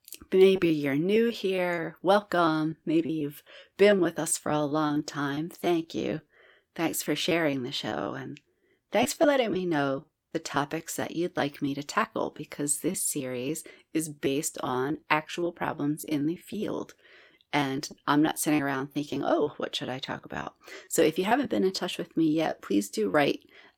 maybe you're new here welcome maybe you've been with us for a long time thank you thanks for sharing the show and thanks for letting me know the topics that you'd like me to tackle because this series is based on actual problems in the field. And I'm not sitting around thinking, oh, what should I talk about? So if you haven't been in touch with me yet, please do write